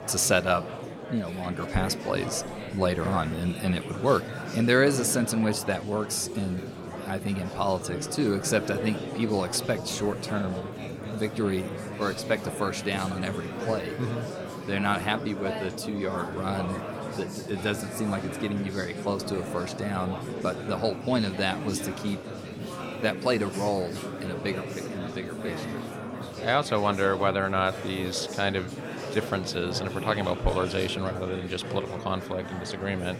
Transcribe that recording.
to set up you know longer pass plays later on and, and it would work and there is a sense in which that works and I think in politics too. Except I think people expect short-term victory or expect a first down on every play. Mm-hmm. They're not happy with a two-yard run. That it doesn't seem like it's getting you very close to a first down. But the whole point of that was to keep. That played a role in a bigger in the bigger picture. Yeah. I also wonder whether or not these kind of. Differences, and if we're talking about polarization rather than just political conflict and disagreement,